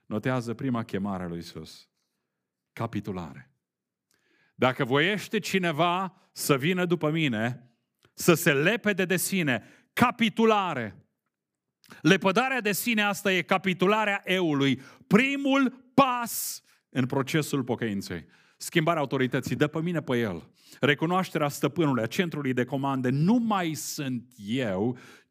Notează prima chemare lui Isus. Capitulare. Dacă voiește cineva să vină după mine, să se lepede de sine. Capitulare. Lepădarea de sine asta e capitularea Euului. Primul pas în procesul pocăinței. Schimbarea autorității, de pe mine pe el. Recunoașterea stăpânului, a centrului de comandă, nu mai sunt eu,